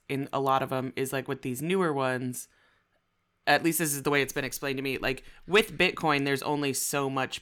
in a lot of them is like with these newer ones? At least this is the way it's been explained to me. Like with Bitcoin, there's only so much